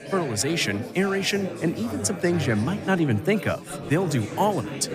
fertilization, aeration, and even some things you might not even think of. They'll do all of it,